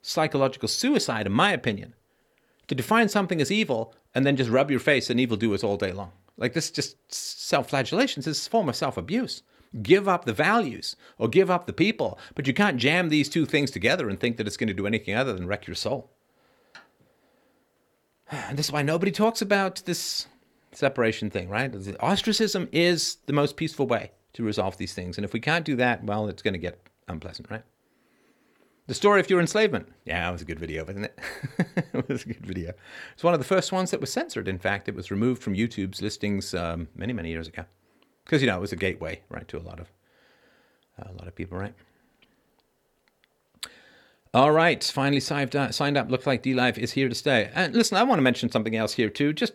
psychological suicide, in my opinion, to define something as evil and then just rub your face and evil doers all day long. Like, this is just self flagellation. This is a form of self abuse. Give up the values or give up the people, but you can't jam these two things together and think that it's going to do anything other than wreck your soul. And this is why nobody talks about this. Separation thing, right? Ostracism is the most peaceful way to resolve these things, and if we can't do that, well, it's going to get unpleasant, right? The story of your enslavement, yeah, it was a good video, wasn't it? it was a good video. It's one of the first ones that was censored. In fact, it was removed from YouTube's listings um, many, many years ago because you know it was a gateway, right, to a lot of uh, a lot of people, right. All right, finally signed up. Looks like D Live is here to stay. And listen, I want to mention something else here too. Just,